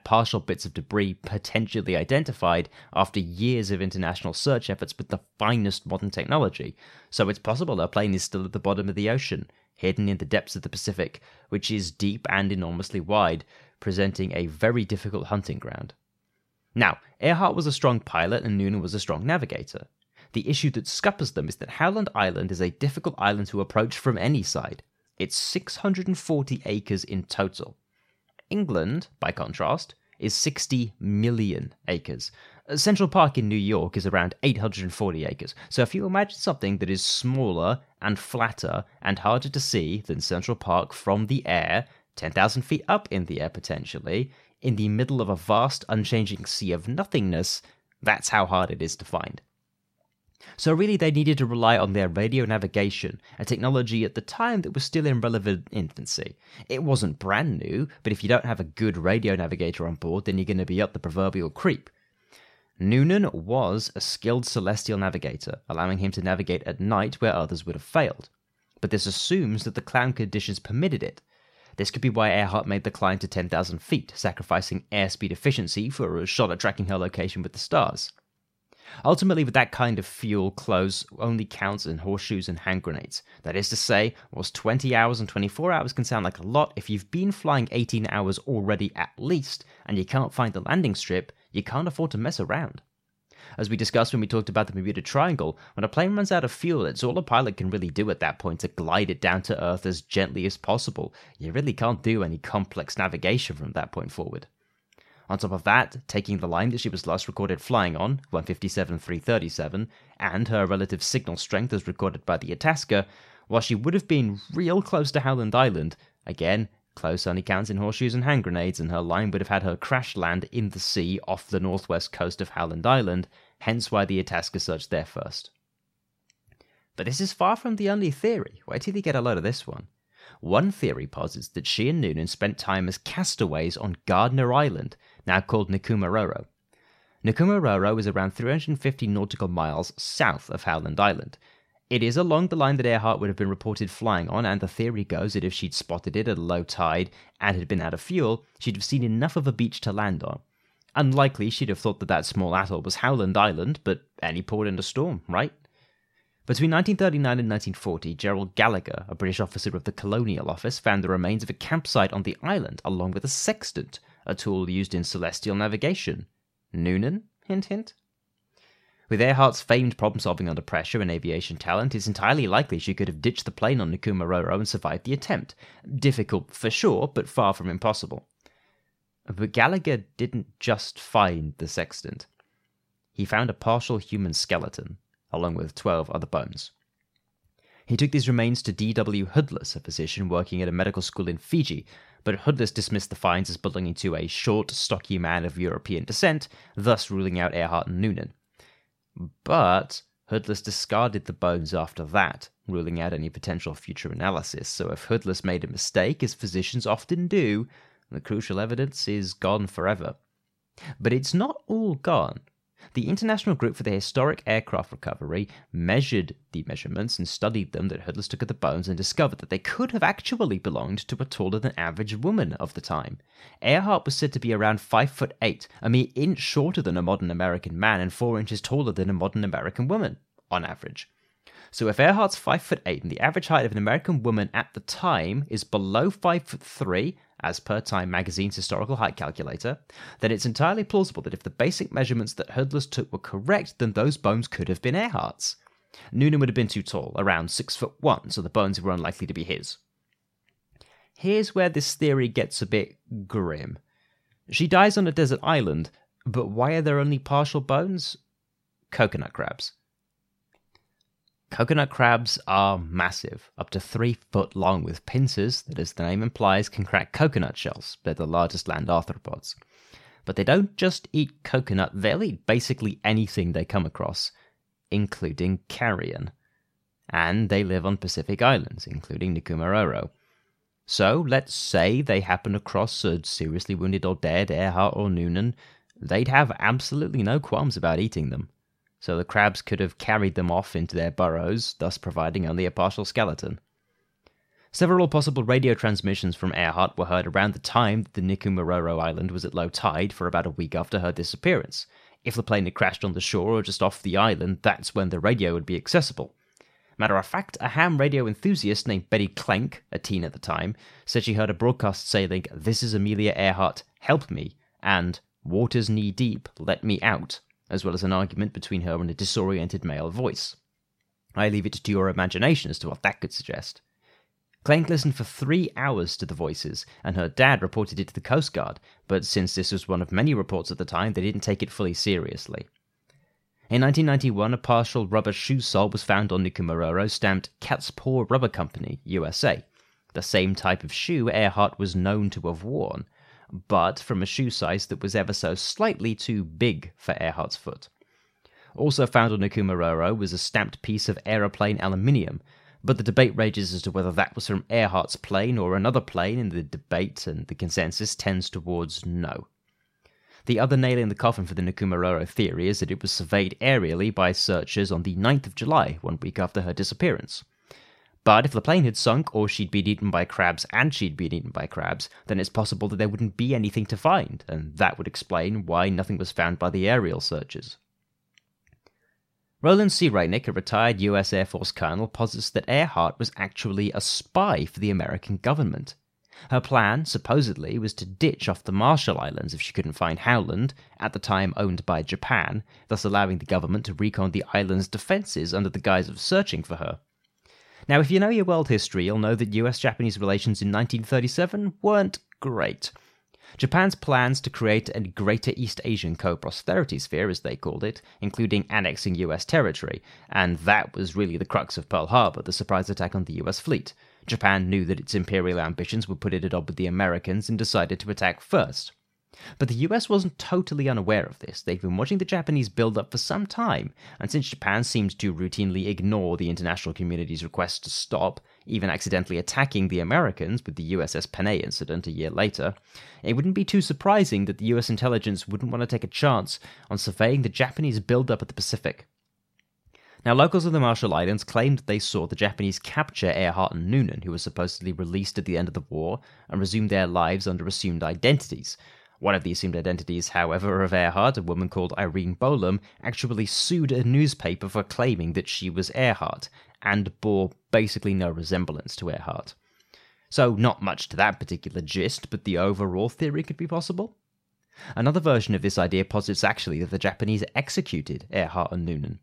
partial bits of debris potentially identified after years of international search efforts with the finest modern technology. So it's possible our plane is still at the bottom of the ocean, hidden in the depths of the Pacific, which is deep and enormously wide, presenting a very difficult hunting ground. Now, Earhart was a strong pilot and Noonan was a strong navigator. The issue that scuppers them is that Howland Island is a difficult island to approach from any side. It's 640 acres in total. England, by contrast, is 60 million acres. Central Park in New York is around 840 acres. So if you imagine something that is smaller and flatter and harder to see than Central Park from the air, 10,000 feet up in the air potentially, in the middle of a vast, unchanging sea of nothingness, that's how hard it is to find. So, really, they needed to rely on their radio navigation, a technology at the time that was still in relevant infancy. It wasn't brand new, but if you don't have a good radio navigator on board, then you're going to be up the proverbial creep. Noonan was a skilled celestial navigator, allowing him to navigate at night where others would have failed. But this assumes that the clown conditions permitted it. This could be why Earhart made the climb to 10,000 feet, sacrificing airspeed efficiency for a shot at tracking her location with the stars. Ultimately with that kind of fuel, clothes only counts in horseshoes and hand grenades. That is to say, whilst 20 hours and 24 hours can sound like a lot if you've been flying 18 hours already at least and you can’t find the landing strip, you can’t afford to mess around. As we discussed when we talked about the Bermuda Triangle, when a plane runs out of fuel, it's all a pilot can really do at that point to glide it down to Earth as gently as possible. You really can't do any complex navigation from that point forward. On top of that, taking the line that she was last recorded flying on, 157 337, and her relative signal strength as recorded by the Itasca, while she would have been real close to Howland Island, again, close only counts in horseshoes and hand grenades, and her line would have had her crash land in the sea off the northwest coast of Howland Island. Hence why the Itasca searched there first. But this is far from the only theory. Wait till you get a load of this one. One theory posits that she and Noonan spent time as castaways on Gardner Island, now called Nikumaroro. Nakumaroro is around 350 nautical miles south of Howland Island. It is along the line that Earhart would have been reported flying on, and the theory goes that if she'd spotted it at a low tide and had been out of fuel, she'd have seen enough of a beach to land on unlikely she'd have thought that that small atoll was howland island but any port in a storm right between 1939 and 1940 gerald gallagher a british officer of the colonial office found the remains of a campsite on the island along with a sextant a tool used in celestial navigation noonan hint hint with earhart's famed problem-solving under pressure and aviation talent it's entirely likely she could have ditched the plane on Nakumaroro and survived the attempt difficult for sure but far from impossible but Gallagher didn't just find the sextant. He found a partial human skeleton, along with 12 other bones. He took these remains to D.W. Hoodless, a physician working at a medical school in Fiji, but Hoodless dismissed the finds as belonging to a short, stocky man of European descent, thus ruling out Earhart and Noonan. But Hoodless discarded the bones after that, ruling out any potential future analysis, so if Hoodless made a mistake, as physicians often do, and the crucial evidence is gone forever, but it's not all gone. The International Group for the Historic Aircraft Recovery measured the measurements and studied them that Hudlers took at the bones and discovered that they could have actually belonged to a taller than average woman of the time. Earhart was said to be around five foot eight, a mere inch shorter than a modern American man, and four inches taller than a modern American woman on average. So if Earhart's five foot eight and the average height of an American woman at the time is below five foot three. As per Time magazine's historical height calculator, that it's entirely plausible that if the basic measurements that hurdler's took were correct, then those bones could have been Earhart's. Noonan would have been too tall, around six foot one, so the bones were unlikely to be his. Here's where this theory gets a bit grim. She dies on a desert island, but why are there only partial bones? Coconut crabs. Coconut crabs are massive, up to three foot long, with pincers that, as the name implies, can crack coconut shells. They're the largest land arthropods. But they don't just eat coconut, they'll eat basically anything they come across, including carrion. And they live on Pacific Islands, including Nikumaroro. So, let's say they happen across a seriously wounded or dead Earhart or Noonan, they'd have absolutely no qualms about eating them. So the crabs could have carried them off into their burrows, thus providing only a partial skeleton. Several possible radio transmissions from Earhart were heard around the time that the Nikumaroro Island was at low tide for about a week after her disappearance. If the plane had crashed on the shore or just off the island, that's when the radio would be accessible. Matter of fact, a ham radio enthusiast named Betty Clank, a teen at the time, said she heard a broadcast saying, like, "This is Amelia Earhart. Help me! And water's knee deep. Let me out." As well as an argument between her and a disoriented male voice. I leave it to your imagination as to what that could suggest. Clank listened for three hours to the voices, and her dad reported it to the Coast Guard, but since this was one of many reports at the time, they didn't take it fully seriously. In 1991, a partial rubber shoe sole was found on Nikumaroro stamped Cat's Paw Rubber Company, USA, the same type of shoe Earhart was known to have worn. But from a shoe size that was ever so slightly too big for Earhart's foot. Also found on Nukumaroro was a stamped piece of aeroplane aluminium, but the debate rages as to whether that was from Earhart's plane or another plane in the debate, and the consensus tends towards no. The other nail in the coffin for the Nukumaroro theory is that it was surveyed aerially by searchers on the 9th of July, one week after her disappearance. But if the plane had sunk, or she'd been eaten by crabs and she'd been eaten by crabs, then it's possible that there wouldn't be anything to find, and that would explain why nothing was found by the aerial searches. Roland C. Reynick, a retired US Air Force colonel, posits that Earhart was actually a spy for the American government. Her plan, supposedly, was to ditch off the Marshall Islands if she couldn't find Howland, at the time owned by Japan, thus allowing the government to recon the island's defences under the guise of searching for her. Now, if you know your world history, you'll know that US Japanese relations in 1937 weren't great. Japan's plans to create a greater East Asian co prosperity sphere, as they called it, including annexing US territory, and that was really the crux of Pearl Harbor the surprise attack on the US fleet. Japan knew that its imperial ambitions would put it at odds with the Americans and decided to attack first. But the U.S. wasn't totally unaware of this. They'd been watching the Japanese build up for some time, and since Japan seemed to routinely ignore the international community's requests to stop, even accidentally attacking the Americans with the USS Panay incident a year later, it wouldn't be too surprising that the U.S. intelligence wouldn't want to take a chance on surveying the Japanese build up at the Pacific. Now, locals of the Marshall Islands claimed they saw the Japanese capture Earhart and Noonan, who were supposedly released at the end of the war and resumed their lives under assumed identities. One of these assumed identities, however, of Earhart, a woman called Irene Bolum, actually sued a newspaper for claiming that she was Earhart, and bore basically no resemblance to Earhart. So, not much to that particular gist, but the overall theory could be possible. Another version of this idea posits actually that the Japanese executed Earhart and Noonan.